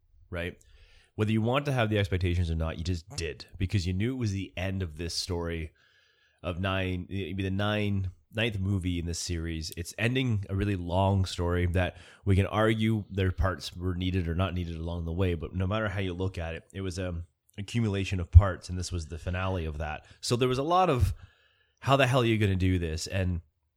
right whether you want to have the expectations or not you just did because you knew it was the end of this story of nine maybe the nine, ninth movie in this series it's ending a really long story that we can argue their parts were needed or not needed along the way but no matter how you look at it it was an accumulation of parts and this was the finale of that so there was a lot of how the hell are you going to do this? And